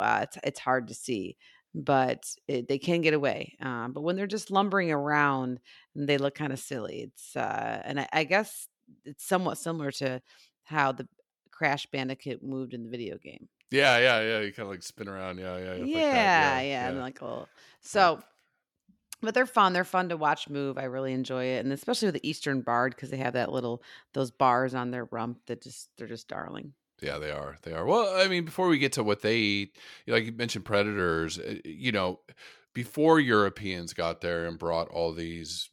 it's, it's hard to see but it, they can get away uh, but when they're just lumbering around they look kind of silly it's uh, and I, I guess it's somewhat similar to how the Crash Bandicoot moved in the video game, yeah, yeah, yeah. You kind of like spin around, yeah, yeah, you know, yeah, like yeah, yeah. I'm yeah. like, oh, so, but they're fun, they're fun to watch move. I really enjoy it, and especially with the Eastern Bard because they have that little, those bars on their rump that just they're just darling, yeah, they are. They are. Well, I mean, before we get to what they eat, you know, like you mentioned, predators, you know, before Europeans got there and brought all these